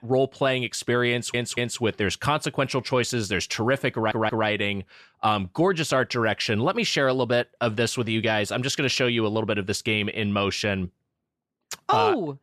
role playing experience with there's consequential choices. There's terrific writing, um, gorgeous art direction. Let me share a little bit of this with you guys. I'm just going to show you a little bit of this game in motion. Oh, uh,